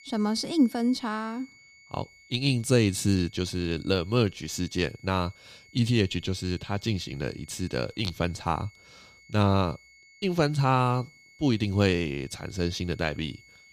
什么是硬分差。好，英莹这一次就是 The Merge 事件。那 ETH 就是它进行了一次的硬分差。那硬分差不一定会产生新的代币